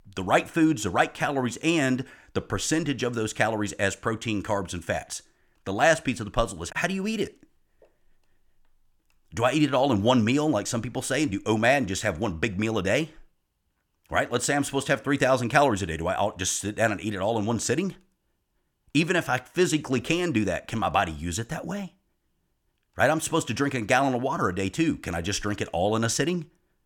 the right foods the right calories and the percentage of those calories as protein carbs and fats the last piece of the puzzle is how do you eat it do i eat it all in one meal like some people say and do oh man just have one big meal a day right let's say i'm supposed to have 3000 calories a day do i just sit down and eat it all in one sitting even if i physically can do that can my body use it that way right i'm supposed to drink a gallon of water a day too can i just drink it all in a sitting